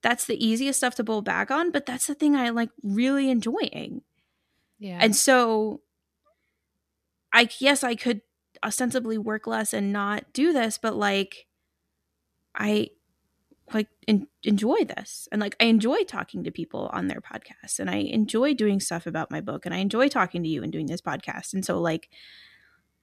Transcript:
that's the easiest stuff to bowl back on, but that's the thing I like really enjoying, yeah, and so I yes, I could ostensibly work less and not do this, but like, I like enjoy this, and like, I enjoy talking to people on their podcasts, and I enjoy doing stuff about my book, and I enjoy talking to you and doing this podcast. and so like,